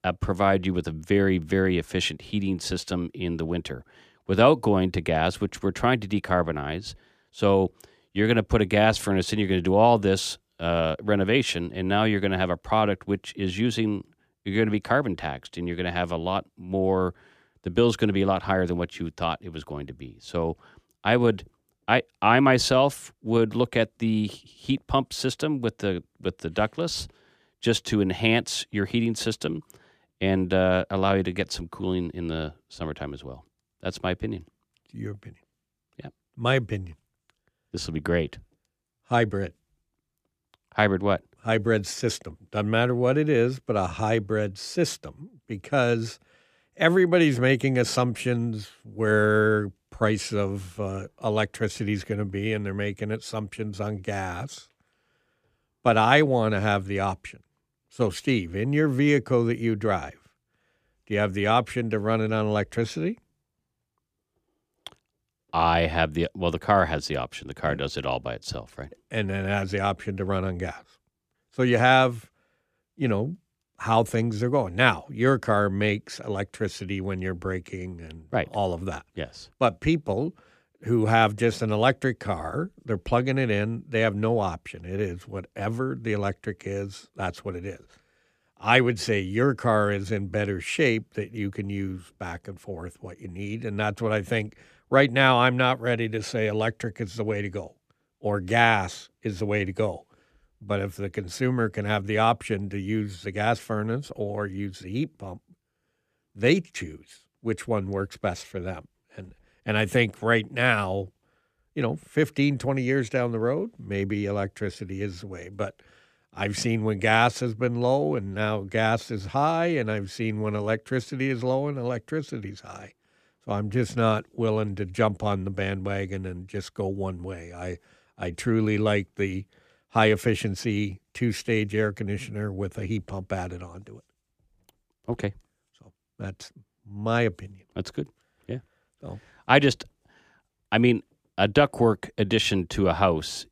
ha- provide you with a very, very efficient heating system in the winter without going to gas, which we're trying to decarbonize. So you're going to put a gas furnace in, you're going to do all this, uh, renovation and now you're going to have a product which is using you're going to be carbon taxed and you're going to have a lot more the bill is going to be a lot higher than what you thought it was going to be so I would I I myself would look at the heat pump system with the with the ductless just to enhance your heating system and uh, allow you to get some cooling in the summertime as well that's my opinion your opinion yeah my opinion this will be great hi Hybrid, what hybrid system? Doesn't matter what it is, but a hybrid system because everybody's making assumptions where price of uh, electricity is going to be, and they're making assumptions on gas. But I want to have the option. So, Steve, in your vehicle that you drive, do you have the option to run it on electricity? I have the, well, the car has the option. The car does it all by itself, right? And then it has the option to run on gas. So you have, you know, how things are going. Now, your car makes electricity when you're braking and right. all of that. Yes. But people who have just an electric car, they're plugging it in, they have no option. It is whatever the electric is, that's what it is. I would say your car is in better shape that you can use back and forth what you need. And that's what I think right now i'm not ready to say electric is the way to go or gas is the way to go but if the consumer can have the option to use the gas furnace or use the heat pump they choose which one works best for them and, and i think right now you know 15 20 years down the road maybe electricity is the way but i've seen when gas has been low and now gas is high and i've seen when electricity is low and electricity's high so I'm just not willing to jump on the bandwagon and just go one way. I I truly like the high efficiency two stage air conditioner with a heat pump added onto it. Okay, so that's my opinion. That's good. Yeah. So I just I mean a ductwork addition to a house